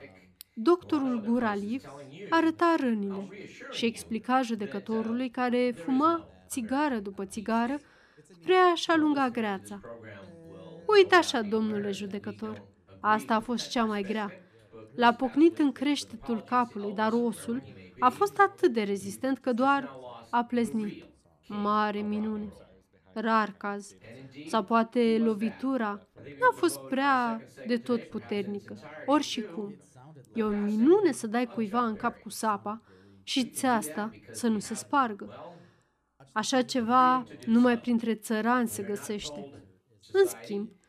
doctorul Guraliv arăta rânile și explica judecătorului care fuma țigară după țigară spre așa lunga greața. Uite așa, domnule judecător, asta a fost cea mai grea. L-a pocnit în creștetul capului, dar osul a fost atât de rezistent că doar a pleznit. Mare minune! Rar caz! Sau poate lovitura n-a fost prea de tot puternică, ori și cum. E o minune să dai cuiva în cap cu sapa și țea asta să nu se spargă. Așa ceva numai printre țărani se găsește. În schimb,